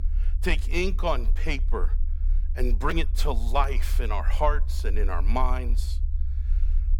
Take ink on paper and bring it to life in our hearts and in our minds.